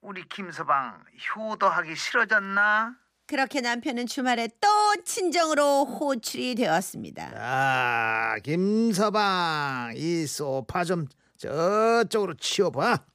우리 김서방 효도하기 싫어졌나. 그렇게 남편은 주말에 또 친정으로 호출이 되었습니다. 아김 서방 이 소파 좀 저쪽으로 치워봐.